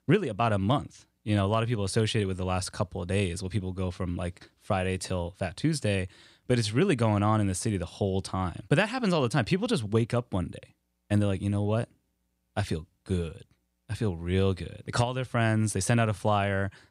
really about a month. You know, a lot of people associate it with the last couple of days, where people go from like Friday till Fat Tuesday, but it's really going on in the city the whole time. But that happens all the time. People just wake up one day and they're like, you know what? I feel good. I feel real good. They call their friends. They send out a flyer